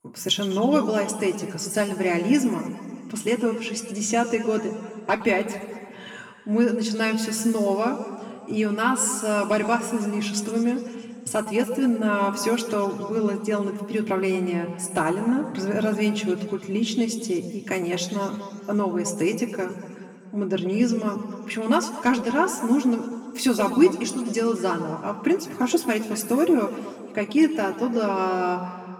совершенно новая была эстетика социального реализма, после этого в 60-е годы опять мы начинаем все снова, и у нас борьба с излишествами. Соответственно, все, что было сделано в период правления Сталина, развенчивает культ личности и, конечно, новая эстетика, модернизма. Почему у нас каждый раз нужно все забыть и что-то делать заново. А в принципе, хорошо смотреть в историю и какие-то оттуда